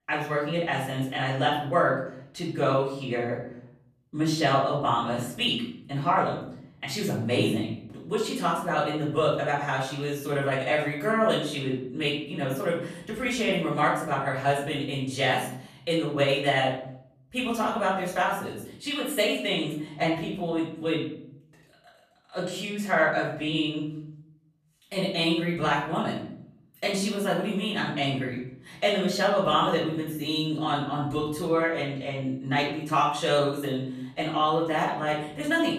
I was working at Essence, and I left work to go hear Michelle Obama speak in Harlem, and she was amazing. What she talks about in the book about how she was sort of like every girl, and she would make you know sort of depreciating remarks about her husband in jest, in the way that people talk about their spouses. She would say things, and people would would accuse her of being an angry black woman. And she was like, what do you mean I'm angry? And the Michelle Obama that we've been seeing on on book tour and and nightly talk shows and and all of that, like there's nothing